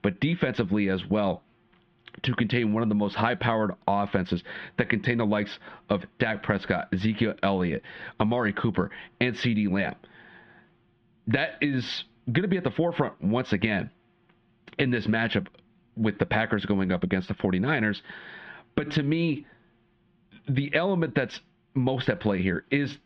but defensively as well, to contain one of the most high powered offenses that contain the likes of Dak Prescott, Ezekiel Elliott, Amari Cooper, and CD Lamb. That is going to be at the forefront once again in this matchup with the Packers going up against the 49ers but to me the element that's most at play here is